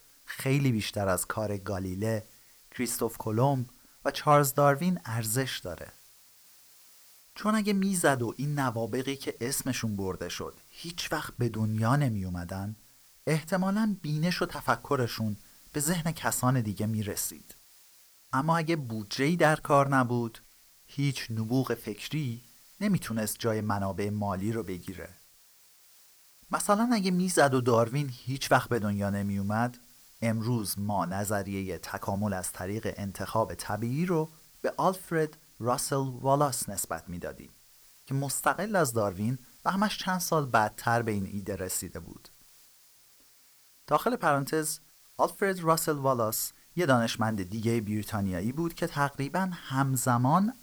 خیلی بیشتر از کار گالیله، کریستوف کولومب و چارلز داروین ارزش داره. چون اگه میزد و این نوابقی که اسمشون برده شد هیچ وقت به دنیا نمی اومدن احتمالا بینش و تفکرشون به ذهن کسان دیگه میرسید. اما اگه بودجه در کار نبود، هیچ نبوغ فکری نمیتونست جای منابع مالی رو بگیره. مثلا اگه میزد و داروین هیچ وقت به دنیا نمیومد امروز ما نظریه تکامل از طریق انتخاب طبیعی رو به آلفرد راسل والاس نسبت میدادیم که مستقل از داروین و همش چند سال بعدتر به این ایده رسیده بود داخل پرانتز آلفرد راسل والاس یه دانشمند دیگه بریتانیایی بود که تقریبا همزمان